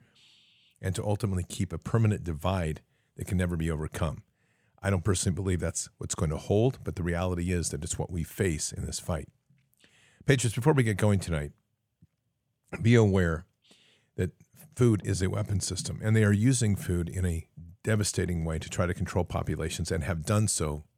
and to ultimately keep a permanent divide that can never be overcome. I don't personally believe that's what's going to hold, but the reality is that it's what we face in this fight. Patriots, before we get going tonight, be aware that food is a weapon system, and they are using food in a devastating way to try to control populations and have done so